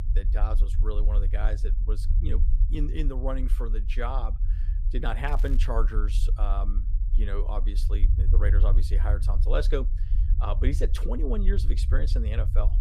that Dodds was really one of the guys that was, you know, in in the running for the job. Did not happen. Chargers, um, you know, obviously the Raiders obviously hired Tom Telesco, uh, but he had 21 years of experience in the NFL.